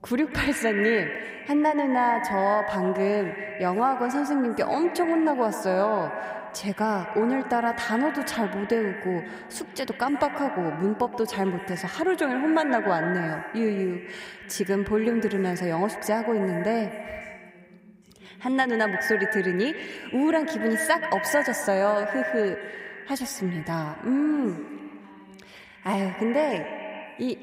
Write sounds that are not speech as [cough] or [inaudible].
968사님, 한나 누나, 저 방금 영어학원 선생님께 엄청 혼나고 왔어요. 제가 오늘따라 단어도 잘못 외우고, 숙제도 깜빡하고, 문법도 잘 못해서 하루 종일 혼만나고 왔네요. 유유. 지금 볼륨 들으면서 영어 숙제하고 있는데, 한나 누나 목소리 들으니 우울한 기분이 싹 없어졌어요. 흐흐. [laughs] 하셨습니다. 음. 아유, 근데, 이,